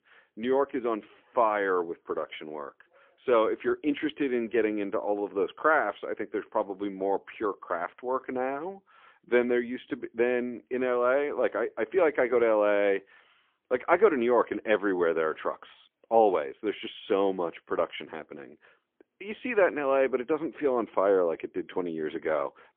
New York is on fire with production work so if you're interested in getting into all of those crafts i think there's probably more pure craft work now than there used to be than in la like I, I feel like i go to la like i go to new york and everywhere there are trucks always there's just so much production happening you see that in la but it doesn't feel on fire like it did 20 years ago